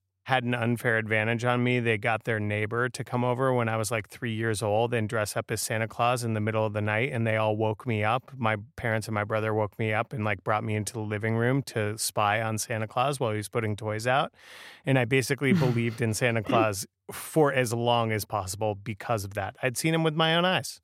had an unfair advantage on me they got their neighbor to come over when i was like three years old and dress up as santa claus in the middle of the night and they all woke me up my parents and my brother woke me up and like brought me into the living room to spy on santa claus while he was putting toys out and i basically believed in santa claus for as long as possible because of that i'd seen him with my own eyes